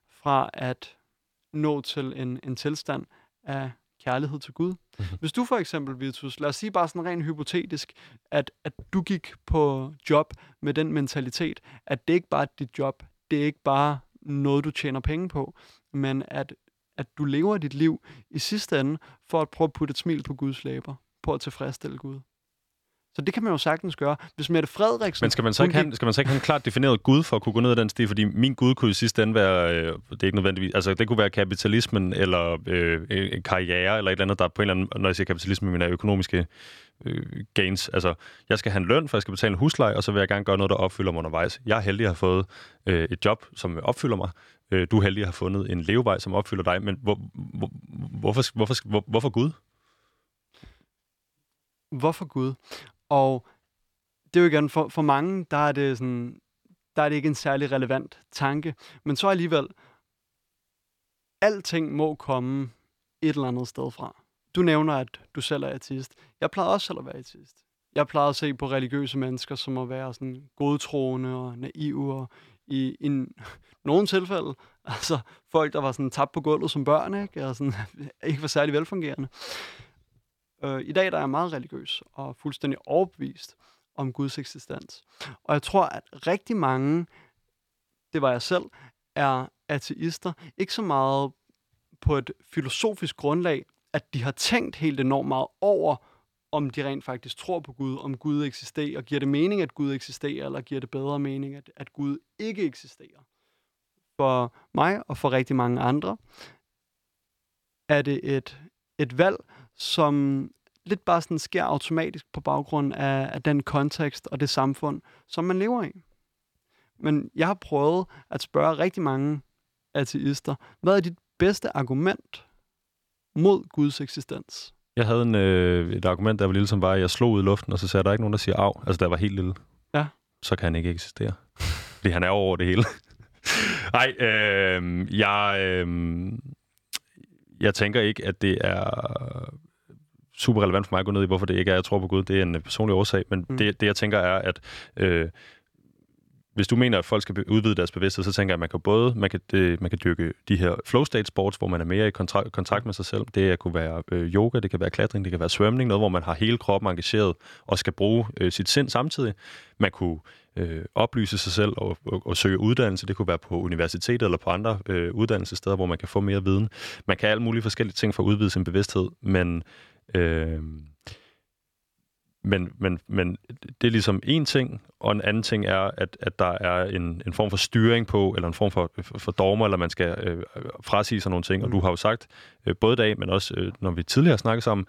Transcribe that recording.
fra at nå til en, en tilstand af kærlighed til Gud. Hvis du for eksempel, Vitus, lad os sige bare sådan rent hypotetisk, at, at, du gik på job med den mentalitet, at det ikke bare er dit job, det er ikke bare noget, du tjener penge på, men at, at du lever dit liv i sidste ende for at prøve at putte et smil på Guds læber, på at tilfredsstille Gud. Så det kan man jo sagtens gøre, hvis man er det fredriksende. Men skal man så ikke kun... have en klart defineret gud for at kunne gå ned ad den sti, Fordi min gud kunne i sidste ende være... Det er ikke nødvendigvis... Altså, det kunne være kapitalismen, eller øh, en karriere, eller et eller andet, der på en eller anden... Når jeg siger kapitalisme, mine økonomiske øh, gains. Altså, jeg skal have en løn, for jeg skal betale en husleje, og så vil jeg gerne gøre noget, der opfylder mig undervejs. Jeg er heldig at have fået øh, et job, som opfylder mig. Du er heldig at have fundet en levevej, som opfylder dig. Men hvor, hvor, hvorfor, hvorfor, hvor, hvorfor Gud? hvorfor gud? Og det er jo igen, for, for mange, der er, det sådan, der er det ikke en særlig relevant tanke. Men så alligevel, alting må komme et eller andet sted fra. Du nævner, at du selv er artist. Jeg plejer også selv at være artist. Jeg plejer at se på religiøse mennesker, som at være sådan godtroende og naive og i, i en, nogle tilfælde, altså folk, der var sådan tabt på gulvet som børn, ikke var særlig velfungerende. I dag der er jeg meget religiøs og fuldstændig overbevist om Guds eksistens, og jeg tror at rigtig mange, det var jeg selv, er ateister ikke så meget på et filosofisk grundlag, at de har tænkt helt enormt meget over om de rent faktisk tror på Gud, om Gud eksisterer og giver det mening at Gud eksisterer eller giver det bedre mening at Gud ikke eksisterer for mig og for rigtig mange andre, er det et et valg som lidt bare sådan sker automatisk på baggrund af, af den kontekst og det samfund, som man lever i. Men jeg har prøvet at spørge rigtig mange ateister, hvad er dit bedste argument mod Guds eksistens? Jeg havde en, øh, et argument, der var lidt som bare, at jeg slog ud i luften, og så sagde at der er ikke nogen, der siger af. Altså, der var helt lille, ja. så kan han ikke eksistere. Fordi han er over, over det hele. Nej, øh, jeg... Øh, jeg tænker ikke, at det er super relevant for mig at gå ned i, hvorfor det ikke er, jeg tror på Gud. Det er en personlig årsag, men mm. det, det, jeg tænker, er, at øh, hvis du mener, at folk skal udvide deres bevidsthed, så tænker jeg, at man kan både, man kan, kan dyrke de her flow state sports, hvor man er mere i kontakt med sig selv. Det kan være øh, yoga, det kan være klatring, det kan være svømning, noget, hvor man har hele kroppen engageret og skal bruge øh, sit sind samtidig. Man kunne øh, oplyse sig selv og, og, og, og søge uddannelse. Det kunne være på universitetet eller på andre øh, uddannelsessteder, hvor man kan få mere viden. Man kan alle mulige forskellige ting for at udvide sin bevidsthed, men Øh, men, men, men det er ligesom en ting Og en anden ting er At, at der er en, en form for styring på Eller en form for, for dommer, Eller man skal øh, frasige sig nogle ting Og du har jo sagt øh, Både i dag Men også øh, når vi tidligere snakkede sammen